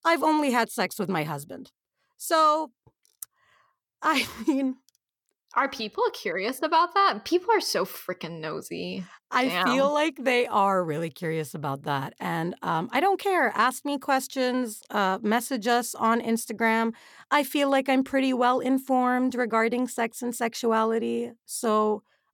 I've only had sex with my husband. So, I mean, are people curious about that? People are so freaking nosy. I Damn. feel like they are really curious about that. And um, I don't care. Ask me questions, uh, message us on Instagram. I feel like I'm pretty well informed regarding sex and sexuality. So,